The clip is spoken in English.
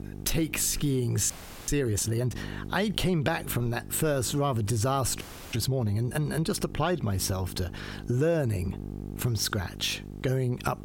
take skiing seriously. And I came back from that first rather disastrous morning and, and, and just applied myself to learning from scratch, going up